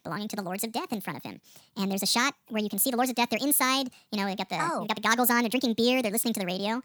belonging to the Lords of Death in front of him. And there's a shot where you can see the Lords of Death. They're inside, you know, they've got the, oh. they've got the goggles on, they're drinking beer, they're listening to the radio,